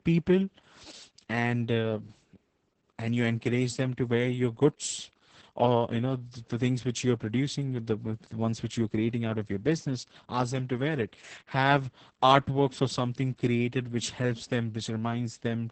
people, and. Uh, and you encourage them to wear your goods or you know the, the things which you are producing the, the ones which you are creating out of your business ask them to wear it have artworks or something created which helps them which reminds them